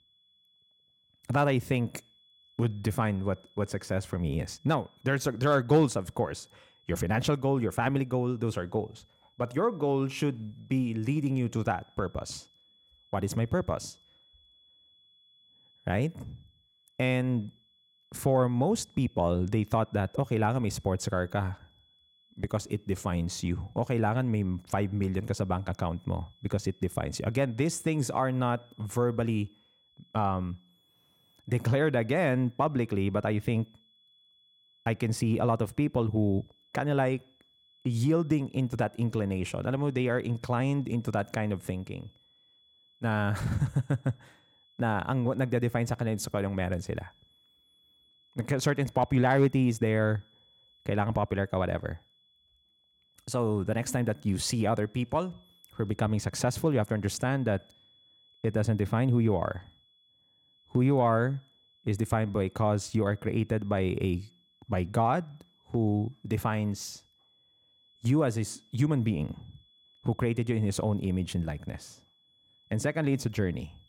that i think would define what what success for me is No, there's a, there are goals of course your financial goal your family goal those are goals but your goal should be leading you to that purpose what is my purpose Right? And for most people, they thought that, okay, oh, langa may sports car ka, Because it defines you. Okay, oh, lakan may 5 million ka sa bank account mo, because it defines you. Again, these things are not verbally um, declared again publicly, but I think I can see a lot of people who kind of like yielding into that inclination. Alam mo, they are inclined into that kind of thinking. Na. na ang nagde-define sa kanilang yung yung meron sila. Certain popularity is there. Kailangan popular ka, whatever. So, the next time that you see other people who are becoming successful, you have to understand that it doesn't define who you are. Who you are is defined by because you are created by, a, by God who defines you as a human being who created you in his own image and likeness. And secondly, it's a journey.